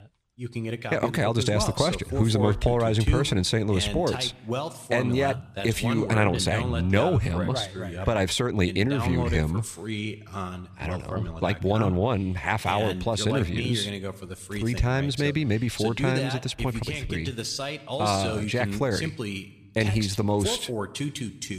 Yeah, okay, I'll just ask the question. Who's the most polarizing person in St. Louis sports? And yet, if you, and I don't want to say I know him, right, right, right, but right. I've certainly interviewed him, I don't know, like one on one, half hour plus interviews, three times maybe, maybe four times at this point, probably three. Uh, Jack Flaherty. And he's the most